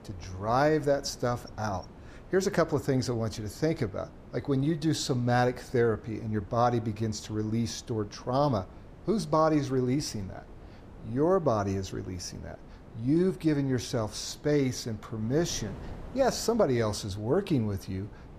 to drive that stuff out. Here's a couple of things I want you to think about. Like when you do somatic therapy and your body begins to release stored trauma, Whose body is releasing that? Your body is releasing that. You've given yourself space and permission. Yes, somebody else is working with you,